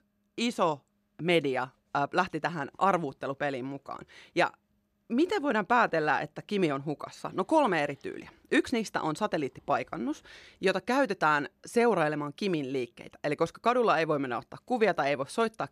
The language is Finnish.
iso media, lähti tähän arvuuttelupelin mukaan ja miten voidaan päätellä, että Kimi on hukassa? No kolme eri tyyliä. Yksi niistä on satelliittipaikannus, jota käytetään seurailemaan Kimin liikkeitä. Eli koska kadulla ei voi mennä ottaa kuvia tai ei voi soittaa